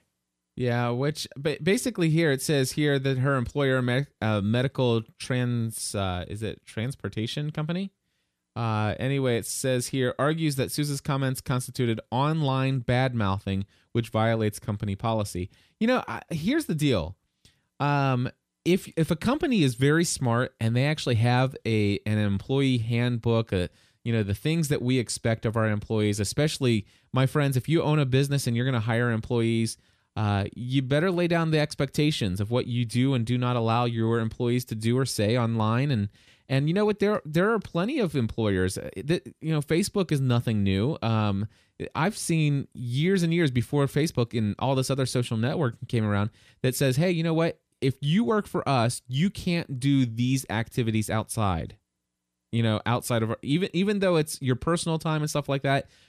Yeah, which basically here, it says here that her employer, a uh, medical trans, uh, is it transportation company? Uh, anyway, it says here, argues that Sousa's comments constituted online bad mouthing, which violates company policy. You know, here's the deal. Um, if, if a company is very smart and they actually have a an employee handbook a, you know the things that we expect of our employees especially my friends if you own a business and you're gonna hire employees uh, you better lay down the expectations of what you do and do not allow your employees to do or say online and and you know what there there are plenty of employers that you know Facebook is nothing new um, I've seen years and years before Facebook and all this other social network came around that says hey you know what if you work for us, you can't do these activities outside. You know, outside of our, even even though it's your personal time and stuff like that,